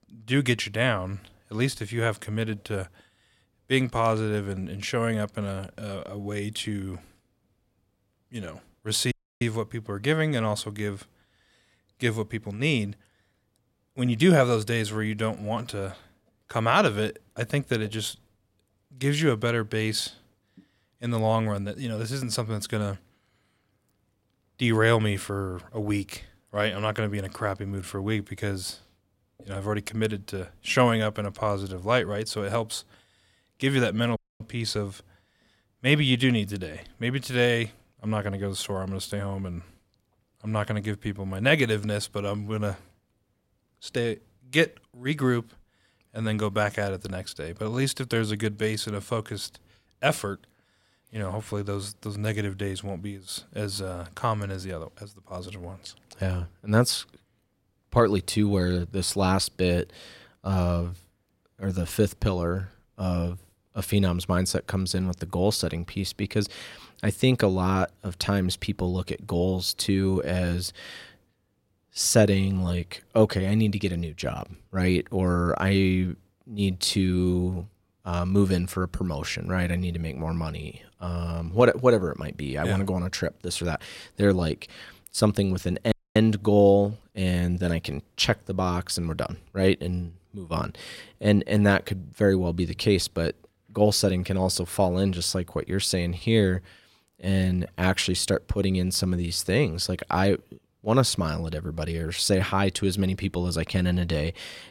do get you down, at least if you have committed to being positive and, and showing up in a, a, a way to, you know, receive what people are giving and also give, give what people need when you do have those days where you don't want to come out of it. I think that it just gives you a better base in the long run that, you know, this isn't something that's going to, derail me for a week right i'm not going to be in a crappy mood for a week because you know i've already committed to showing up in a positive light right so it helps give you that mental piece of maybe you do need today maybe today i'm not going to go to the store i'm going to stay home and i'm not going to give people my negativeness but i'm going to stay get regroup and then go back at it the next day but at least if there's a good base and a focused effort you know, hopefully those those negative days won't be as, as uh, common as the other as the positive ones. Yeah. And that's partly too where this last bit of or the fifth pillar of a phenom's mindset comes in with the goal setting piece, because I think a lot of times people look at goals too as setting like, Okay, I need to get a new job, right? Or I need to uh, move in for a promotion, right? I need to make more money. Um, what, whatever it might be, I yeah. want to go on a trip, this or that. They're like something with an end goal, and then I can check the box and we're done, right? And move on. and And that could very well be the case, but goal setting can also fall in just like what you're saying here, and actually start putting in some of these things. Like I want to smile at everybody or say hi to as many people as I can in a day.